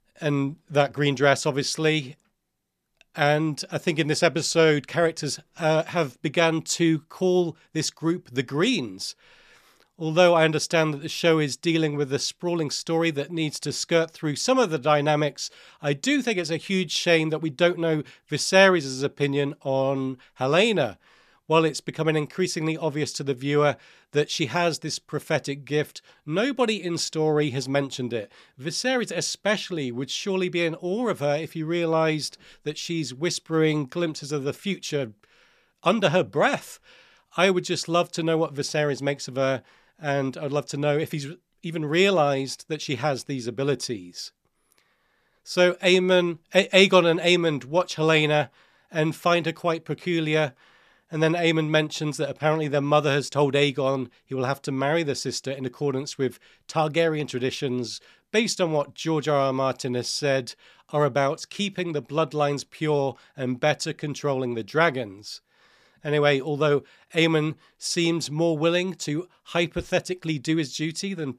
and that green dress, obviously. and i think in this episode, characters uh, have begun to call this group the greens. Although I understand that the show is dealing with a sprawling story that needs to skirt through some of the dynamics, I do think it's a huge shame that we don't know Viserys' opinion on Helena. While it's becoming increasingly obvious to the viewer that she has this prophetic gift, nobody in Story has mentioned it. Viserys especially would surely be in awe of her if he realized that she's whispering glimpses of the future under her breath. I would just love to know what Viserys makes of her. And I'd love to know if he's even realised that she has these abilities. So Aemon, Aegon, and Aemon watch Helena and find her quite peculiar. And then Aemon mentions that apparently their mother has told Aegon he will have to marry the sister in accordance with Targaryen traditions, based on what George R. R. Martin has said, are about keeping the bloodlines pure and better controlling the dragons. Anyway, although Aemon seems more willing to hypothetically do his duty than